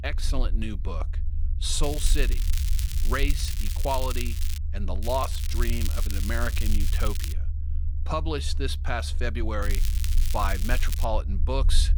excellent new book, Soul City Race, Equality, and The Lost Dream of an American Utopia, published this past February by Metropolitan Books,